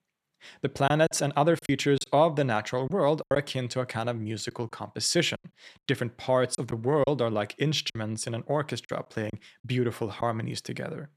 The planets and other features of the natural world are akin to a kind of musical composition. Different parts of the world are like instruments in an orchestra playing beautiful harmonies together.